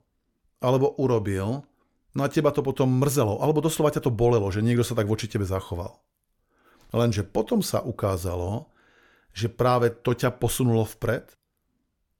alebo urobil, no a teba to potom mrzelo, alebo doslova ťa to bolelo, že niekto sa tak voči tebe zachoval. Lenže potom sa ukázalo, že práve to ťa posunulo vpred,